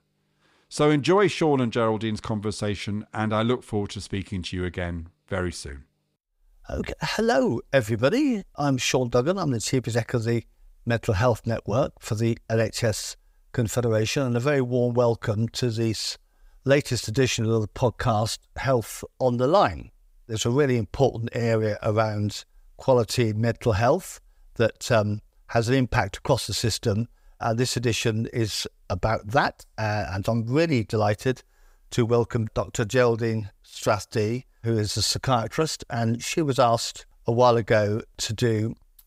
So enjoy Sean and Geraldine's conversation, and I look forward to speaking to you again very soon. Okay, hello everybody. I'm Sean Duggan. I'm the chief executive. Mental Health Network for the NHS Confederation and a very warm welcome to this latest edition of the podcast Health on the Line. There's a really important area around quality mental health that um, has an impact across the system and uh, this edition is about that uh, and I'm really delighted to welcome Dr Geraldine Strathdee who is a psychiatrist and she was asked a while ago to do